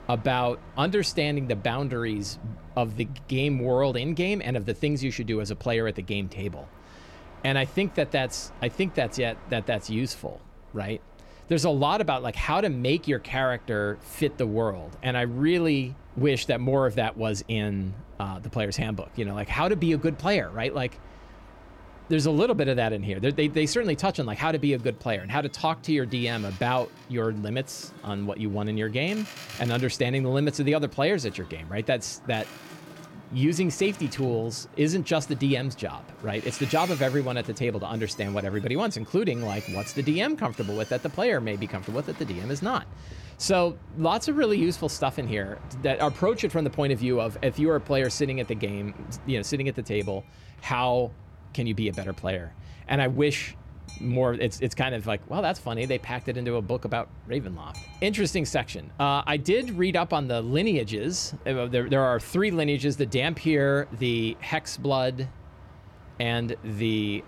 about understanding the boundaries of the game world in game and of the things you should do as a player at the game table and I think that that's I think that's yet that that's useful, right? There's a lot about like how to make your character fit the world, and I really wish that more of that was in uh, the player's handbook. You know, like how to be a good player, right? Like, there's a little bit of that in here. They, they they certainly touch on like how to be a good player and how to talk to your DM about your limits on what you want in your game and understanding the limits of the other players at your game, right? That's that. Using safety tools isn't just the DM's job, right? It's the job of everyone at the table to understand what everybody wants, including like what's the DM comfortable with that the player may be comfortable with that the DM is not. So, lots of really useful stuff in here that approach it from the point of view of if you are a player sitting at the game, you know, sitting at the table, how can you be a better player? And I wish. More, it's it's kind of like well, that's funny. They packed it into a book about Ravenloft. Interesting section. Uh, I did read up on the lineages. There, there are three lineages: the Dampier, the Hexblood and the